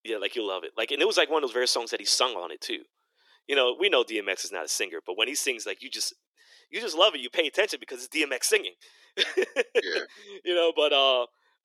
yeah, like you love it. Like, and it was like one of those very songs that he sung on it too. You know, we know DMX is not a singer, but when he sings, like you just you just love it, you pay attention because it's DMX singing. yeah. You know, but uh